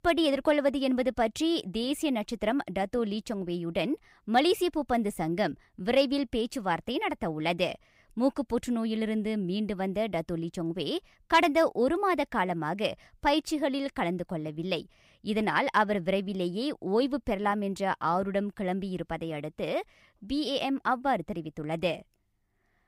எதிர்கொள்வது என்பது பற்றி தேசிய நட்சத்திரம் டத்தோலி சொங்வேயுடன் மலேசிய பூப்பந்து சங்கம் விரைவில் பேச்சுவார்த்தை நடத்தவுள்ளது மூக்கு புற்றுநோயிலிருந்து மீண்டு வந்த லீ சொங்வே கடந்த ஒரு மாத காலமாக பயிற்சிகளில் கலந்து கொள்ளவில்லை இதனால் அவர் விரைவிலேயே ஓய்வு பெறலாம் என்ற ஆருடம் கிளம்பியிருப்பதை அடுத்து பி ஏ எம் அவ்வாறு தெரிவித்துள்ளது